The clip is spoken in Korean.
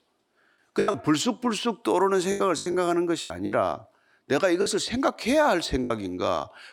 그냥 불쑥불쑥 떠오르는 생각을 생각하는 것이 아니라 내가 이것을 생각해야 할 생각인가,